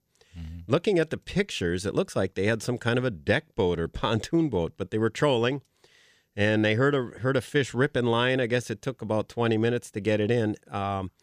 mm-hmm. looking at the pictures. it looks like they had some kind of a deck boat or pontoon boat, but they were trolling. And they heard a heard a fish rip in line. I guess it took about twenty minutes to get it in. Um,